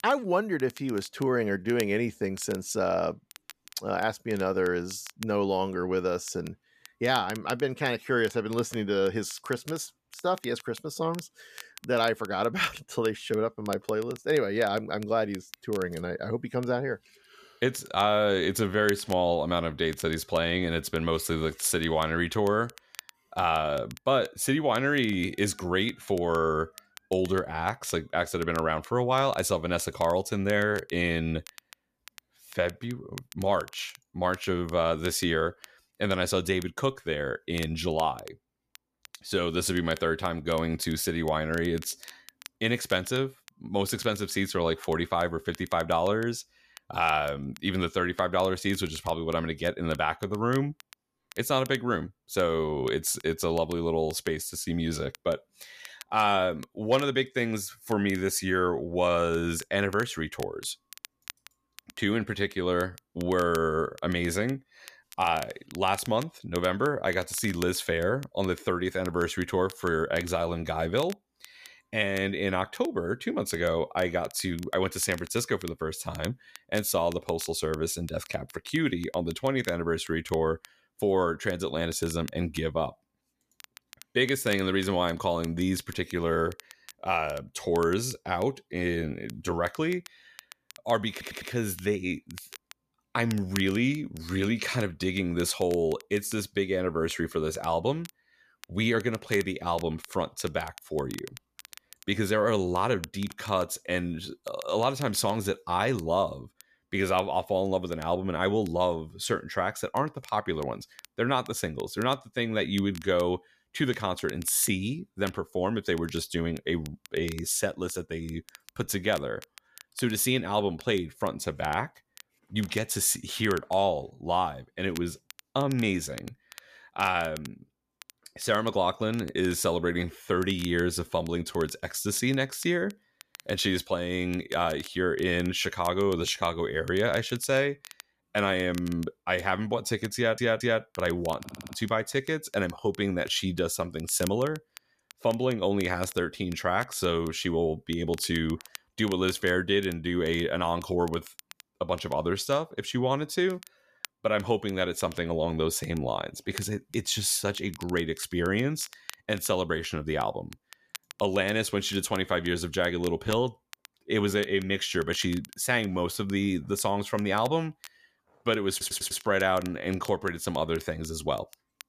I wondered if he was touring or doing anything since uh, uh, "Ask Me Another" is no longer with us, and yeah, I'm, I've been kind of curious. I've been listening to his Christmas stuff. He has Christmas songs that I forgot about until they showed up in my playlist. Anyway, yeah, I'm, I'm glad he's touring, and I, I hope he comes out here. It's uh, it's a very small amount of dates that he's playing, and it's been mostly the City Winery tour. Uh, but City Winery is great for older acts like acts that have been around for a while i saw vanessa carlton there in february march march of uh, this year and then i saw david cook there in july so this would be my third time going to city winery it's inexpensive most expensive seats are like $45 or $55 um, even the $35 seats which is probably what i'm going to get in the back of the room it's not a big room so it's it's a lovely little space to see music but um, one of the big things for me this year was anniversary tours. Two in particular were amazing. Uh, last month, November, I got to see Liz Fair on the 30th anniversary tour for Exile in Guyville. And in October, two months ago, I got to I went to San Francisco for the first time and saw the Postal Service and Deathcap for Cutie on the 20th anniversary tour for Transatlanticism and give up. Biggest thing, and the reason why I'm calling these particular uh, tours out in directly are because they, I'm really, really kind of digging this whole. It's this big anniversary for this album. We are going to play the album front to back for you because there are a lot of deep cuts and a lot of times songs that I love because I'll, I'll fall in love with an album and I will love certain tracks that aren't the popular ones. They're not the singles. They're not the thing that you would go to the concert and see them perform if they were just doing a, a set list that they put together. So to see an album played front to back, you get to see, hear it all live. And it was amazing. Um, Sarah McLaughlin is celebrating 30 years of fumbling towards ecstasy next year. And she's playing uh, here in Chicago, the Chicago area, I should say. And I am I haven't bought tickets yet, but I want to buy tickets and I'm hoping that she does something similar. Fumbling only has 13 tracks, so she will be able to do what Liz Fair did and do a, an encore with a bunch of other stuff if she wanted to. But I'm hoping that it's something along those same lines because it, it's just such a great experience and celebration of the album. Alanis, when she did 25 years of Jagged Little Pill, it was a, a mixture, but she sang most of the, the songs from the album but it was spread out and incorporated some other things as well